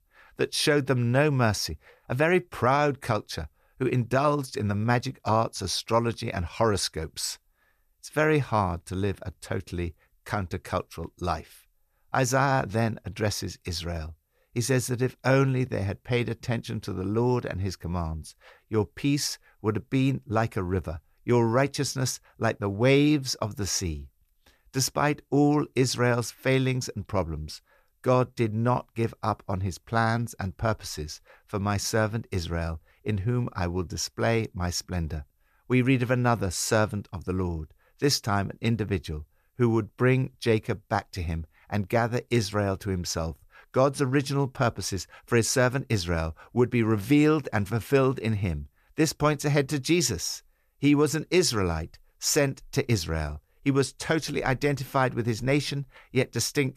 that showed them no mercy, a very proud culture who indulged in the magic arts, astrology, and horoscopes. It's very hard to live a totally countercultural life. Isaiah then addresses Israel. He says that if only they had paid attention to the Lord and his commands, your peace would have been like a river, your righteousness like the waves of the sea. Despite all Israel's failings and problems, God did not give up on his plans and purposes for my servant Israel, in whom I will display my splendor. We read of another servant of the Lord, this time an individual, who would bring Jacob back to him and gather Israel to himself. God's original purposes for his servant Israel would be revealed and fulfilled in him. This points ahead to Jesus. He was an Israelite sent to Israel. He was totally identified with his nation, yet distinct